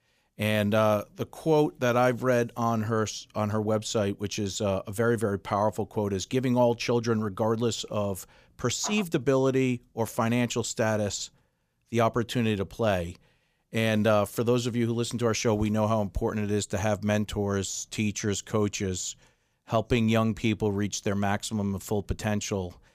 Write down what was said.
and uh, the quote that I've read on her on her website, which is a very very powerful quote, is giving all children, regardless of perceived ability or financial status, the opportunity to play and uh, for those of you who listen to our show we know how important it is to have mentors teachers coaches helping young people reach their maximum of full potential